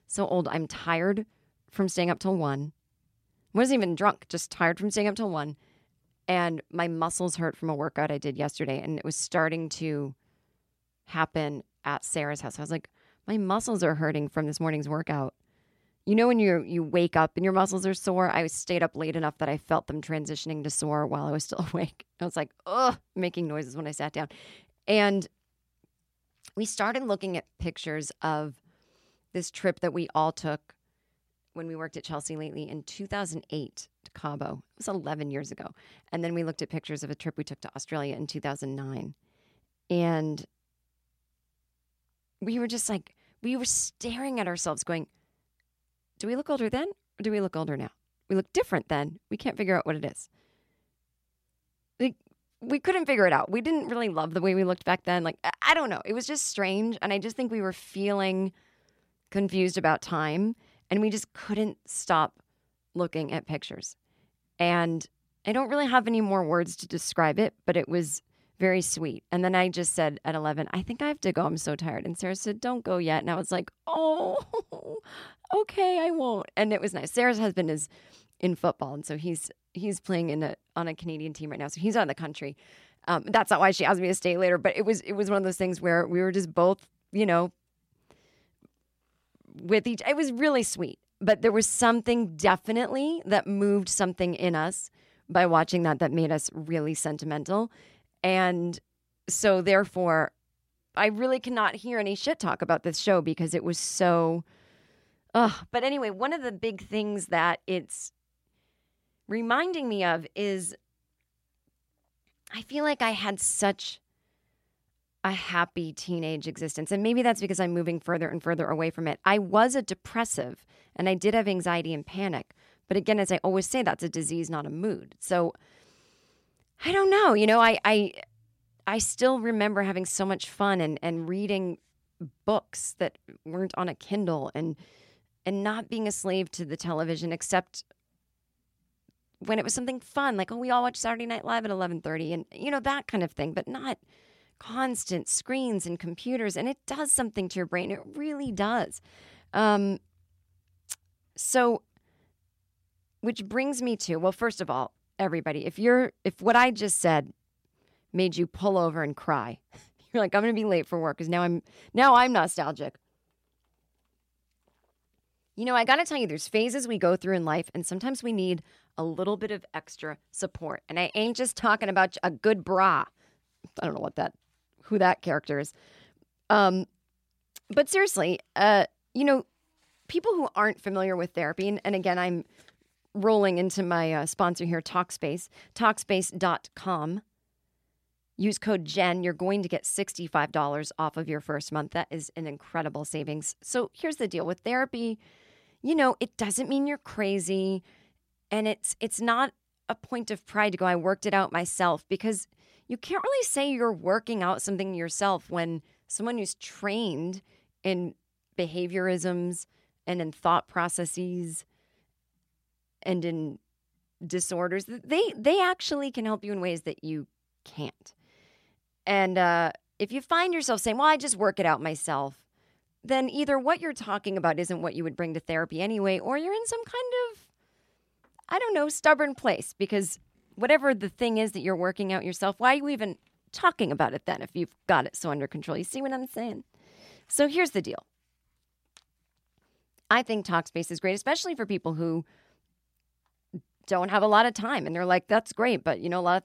so old. I'm tired from staying up till one. I wasn't even drunk, just tired from staying up till one. And my muscles hurt from a workout I did yesterday. And it was starting to happen at Sarah's house. I was like, my muscles are hurting from this morning's workout you know when you you wake up and your muscles are sore i stayed up late enough that i felt them transitioning to sore while i was still awake i was like ugh making noises when i sat down and we started looking at pictures of this trip that we all took when we worked at chelsea lately in 2008 to cabo it was 11 years ago and then we looked at pictures of a trip we took to australia in 2009 and we were just like we were staring at ourselves going do we look older then? Or do we look older now? We look different then. We can't figure out what it is. Like we couldn't figure it out. We didn't really love the way we looked back then. Like I don't know. It was just strange and I just think we were feeling confused about time and we just couldn't stop looking at pictures. And I don't really have any more words to describe it, but it was very sweet, and then I just said at eleven, I think I have to go. I'm so tired. And Sarah said, "Don't go yet." And I was like, "Oh, okay, I won't." And it was nice. Sarah's husband is in football, and so he's he's playing in a, on a Canadian team right now, so he's out of the country. Um, that's not why she asked me to stay later, but it was it was one of those things where we were just both, you know, with each. It was really sweet, but there was something definitely that moved something in us by watching that that made us really sentimental. And so, therefore, I really cannot hear any shit talk about this show because it was so. Ugh. But anyway, one of the big things that it's reminding me of is I feel like I had such a happy teenage existence. And maybe that's because I'm moving further and further away from it. I was a depressive and I did have anxiety and panic. But again, as I always say, that's a disease, not a mood. So. I don't know. You know, I, I I still remember having so much fun and, and reading books that weren't on a Kindle and, and not being a slave to the television except when it was something fun. Like, oh, we all watch Saturday Night Live at 1130 and, you know, that kind of thing, but not constant screens and computers. And it does something to your brain. It really does. Um, so, which brings me to, well, first of all, everybody if you're if what i just said made you pull over and cry you're like i'm going to be late for work cuz now i'm now i'm nostalgic you know i got to tell you there's phases we go through in life and sometimes we need a little bit of extra support and i ain't just talking about a good bra i don't know what that who that character is um but seriously uh you know people who aren't familiar with therapy and, and again i'm rolling into my uh, sponsor here talkspace talkspace.com use code gen you're going to get $65 off of your first month that is an incredible savings so here's the deal with therapy you know it doesn't mean you're crazy and it's it's not a point of pride to go i worked it out myself because you can't really say you're working out something yourself when someone who's trained in behaviorisms and in thought processes and in disorders, they they actually can help you in ways that you can't. And uh, if you find yourself saying, "Well, I just work it out myself," then either what you're talking about isn't what you would bring to therapy anyway, or you're in some kind of, I don't know, stubborn place. Because whatever the thing is that you're working out yourself, why are you even talking about it then? If you've got it so under control, you see what I'm saying. So here's the deal: I think Talkspace is great, especially for people who don't have a lot of time and they're like that's great but you know a lot of